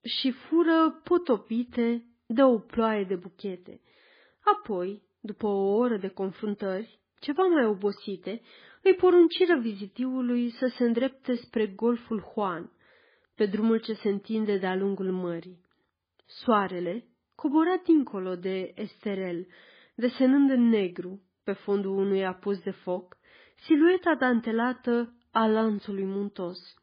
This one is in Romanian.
și fură potopite de o ploaie de buchete. Apoi, după o oră de confruntări, ceva mai obosite, îi porunciră vizitivului să se îndrepte spre golful Juan, pe drumul ce se întinde de-a lungul mării. Soarele, coborat dincolo de Esterel, desenând în negru, pe fondul unui apus de foc, silueta dantelată a lanțului muntos.